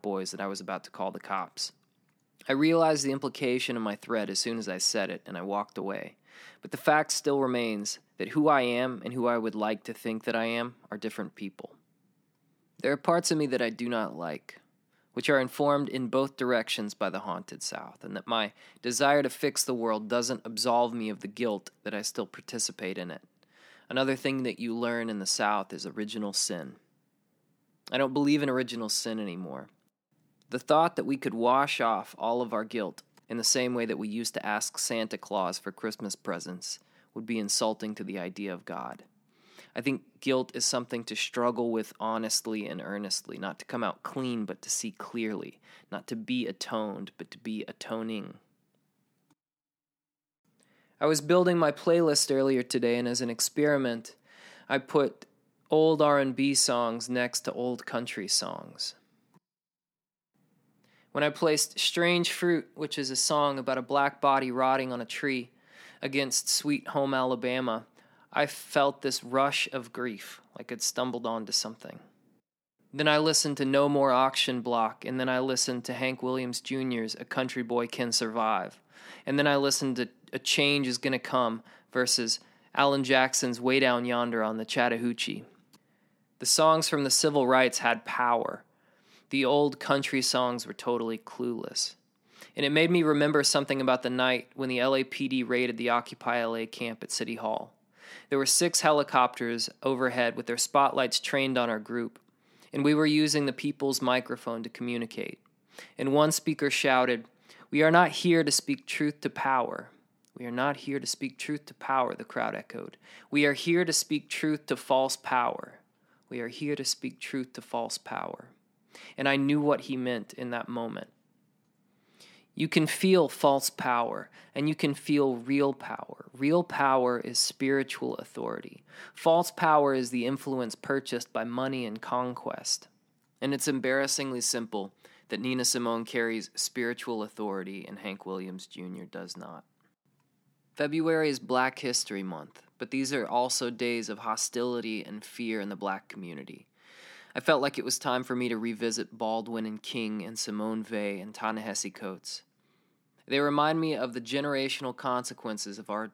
boys that I was about to call the cops. I realized the implication of my threat as soon as I said it, and I walked away. But the fact still remains that who I am and who I would like to think that I am are different people. There are parts of me that I do not like. Which are informed in both directions by the haunted South, and that my desire to fix the world doesn't absolve me of the guilt that I still participate in it. Another thing that you learn in the South is original sin. I don't believe in original sin anymore. The thought that we could wash off all of our guilt in the same way that we used to ask Santa Claus for Christmas presents would be insulting to the idea of God. I think guilt is something to struggle with honestly and earnestly, not to come out clean but to see clearly, not to be atoned but to be atoning. I was building my playlist earlier today and as an experiment, I put old R&B songs next to old country songs. When I placed Strange Fruit, which is a song about a black body rotting on a tree, against Sweet Home Alabama, I felt this rush of grief, like I'd stumbled onto something. Then I listened to No More Auction Block, and then I listened to Hank Williams Jr.'s A Country Boy Can Survive. And then I listened to A Change Is Gonna Come versus Alan Jackson's Way Down Yonder on the Chattahoochee. The songs from the civil rights had power. The old country songs were totally clueless. And it made me remember something about the night when the LAPD raided the Occupy LA camp at City Hall. There were six helicopters overhead with their spotlights trained on our group, and we were using the people's microphone to communicate. And one speaker shouted, We are not here to speak truth to power. We are not here to speak truth to power, the crowd echoed. We are here to speak truth to false power. We are here to speak truth to false power. And I knew what he meant in that moment. You can feel false power, and you can feel real power. Real power is spiritual authority. False power is the influence purchased by money and conquest. And it's embarrassingly simple that Nina Simone carries spiritual authority and Hank Williams Jr. does not. February is Black History Month, but these are also days of hostility and fear in the black community. I felt like it was time for me to revisit Baldwin and King and Simone Veil and Ta-Nehisi Coates. They remind me of the generational consequences of our